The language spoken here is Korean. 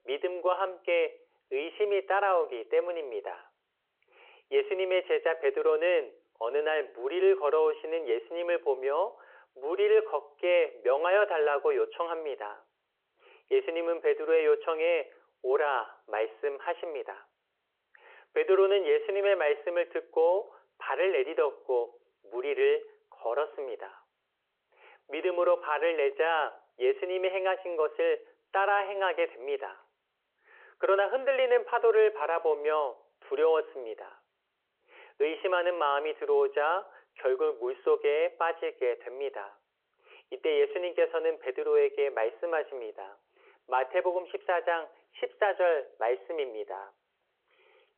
믿음과 함께 의심이 따라오기 때문입니다. 예수님의 제자 베드로는 어느 날 무리를 걸어오시는 예수님을 보며 무리를 걷게 명하여 달라고 요청합니다. 예수님은 베드로의 요청에 오라 말씀하십니다. 베드로는 예수님의 말씀을 듣고 발을 내딛었고 무리를 걸었습니다. 믿음으로 발을 내자 예수님이 행하신 것을 따라 행하게 됩니다. 그러나 흔들리는 파도를 바라보며 두려웠습니다. 의심하는 마음이 들어오자 결국 물속에 빠지게 됩니다. 이때 예수님께서는 베드로에게 말씀하십니다. 마태복음 14장 14절 말씀입니다.